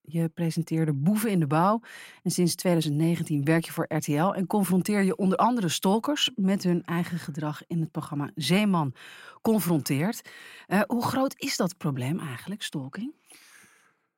je presenteerde Boeven in de Bouw. En sinds 2019 werk je voor RTL en confronteer je onder andere stalkers met hun eigen gedrag in het programma Zeeman Confronteert. Uh, hoe groot is dat probleem eigenlijk, stalking?